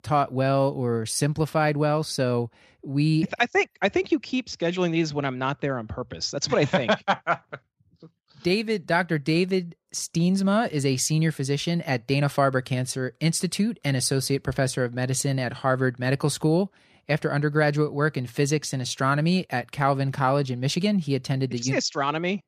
taught well or simplified well. So we I think I think you keep scheduling these when I'm not there on purpose. That's what I think. David Dr. David Steensma is a senior physician at Dana Farber Cancer Institute and associate professor of medicine at Harvard Medical School. After undergraduate work in physics and astronomy at Calvin College in Michigan, he attended Did the You say un- astronomy?